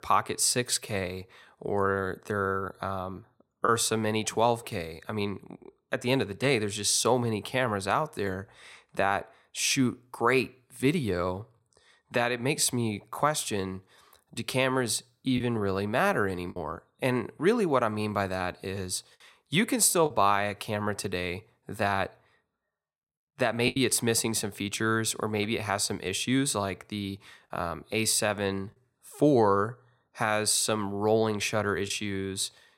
Pocket 6K or their um, Ursa Mini 12K. I mean, at the end of the day, there's just so many cameras out there that shoot great video that it makes me question do cameras even really matter anymore? And really, what I mean by that is you can still buy a camera today that that maybe it's missing some features or maybe it has some issues like the um, a7 IV has some rolling shutter issues